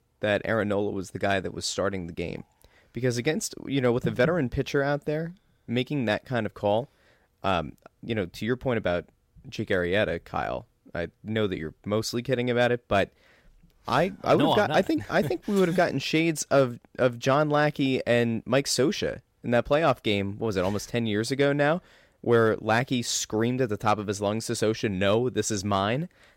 that Aaron Nola was the guy that was starting the game, because against you know with a veteran pitcher out there making that kind of call, um, you know, to your point about Jake Arietta, Kyle, I know that you're mostly kidding about it, but I I, would no, have got, I think I think we would have gotten shades of, of John Lackey and Mike Sosha in that playoff game. What was it? Almost ten years ago now, where Lackey screamed at the top of his lungs to Socha, "No, this is mine!"